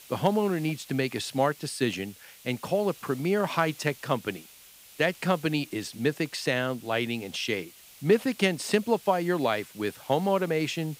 the homeowner needs to make a smart decision and call a premier high-tech company. That company is Mythic Sound, Lighting and Shade. Mythic can simplify your life with home automation,